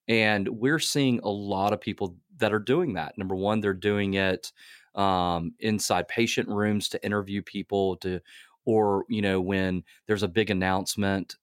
And we're seeing a lot of people that are doing that. Number one, they're doing it um, inside patient rooms to interview people, to or you know when there's a big announcement